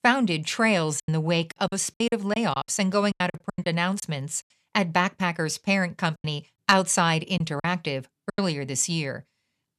founded Trails in the wake of a spate of layoffs and going out of print announcements at Backpacker's parent company, Outside Interactive, earlier this year.